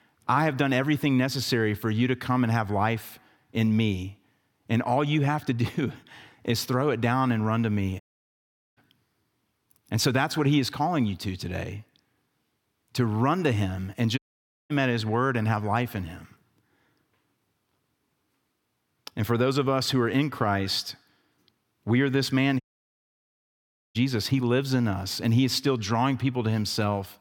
i have done everything necessary for you to come and have life in me and all you have to do is throw it down and run to me and and so that's what he is calling you to today to run to him and just him at his word and have life in him and for those of us who are in Christ, we are this man Jesus. He lives in us, and he is still drawing people to himself